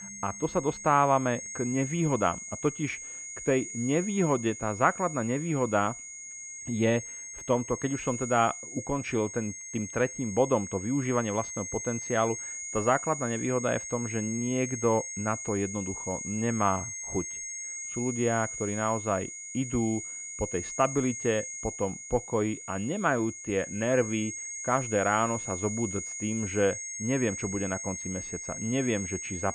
a to sa dostávame k nevýhodám. A totiž k tej nevýhode, tá základná nevýhoda je v tomto, keď už som teda ukončil ten, tým tretím bodom, to využívanie vlastného potenciálu, tá základná nevýhoda je v tom, že niekto na to jednoducho nemá chuť. Sú ľudia, ktorí naozaj idú po tej stabilite, po tom pokoji a nemajú tie nervy každé ráno sa zobúdzať s tým, že neviem, čo bude na konci mesiaca, neviem, že či